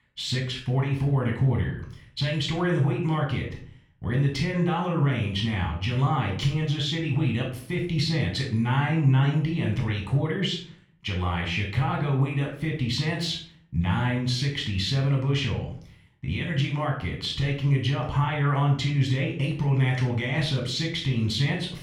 and a quarter. Same story in the wheat market. We're in the $10 range now. July Kansas City wheat up 50 cents at 990 and three quarters. July Chicago wheat up 50 cents, 967 a bushel. The energy markets taking a jump higher on Tuesday. April natural gas up 16 cents,